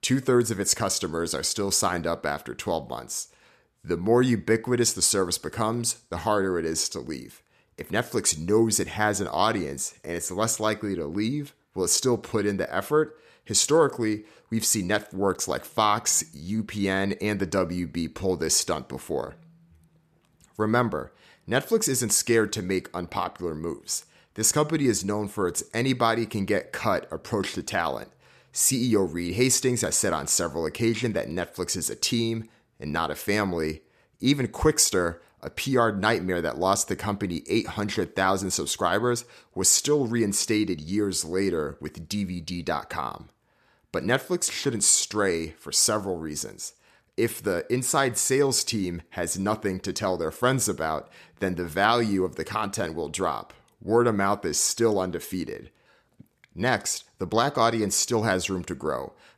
Two thirds of its customers are still signed up after 12 months. The more ubiquitous the service becomes, the harder it is to leave if netflix knows it has an audience and it's less likely to leave will it still put in the effort historically we've seen networks like fox upn and the wb pull this stunt before remember netflix isn't scared to make unpopular moves this company is known for its anybody can get cut approach to talent ceo reed hastings has said on several occasions that netflix is a team and not a family even quickster a PR nightmare that lost the company 800,000 subscribers was still reinstated years later with DVD.com. But Netflix shouldn't stray for several reasons. If the inside sales team has nothing to tell their friends about, then the value of the content will drop. Word of mouth is still undefeated. Next, the black audience still has room to grow.